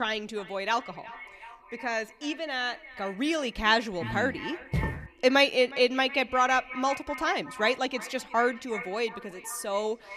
to avoid alcohol because even at a really casual party mm-hmm. it might it, it might get brought up multiple times, right? Like it's just hard to avoid because it's so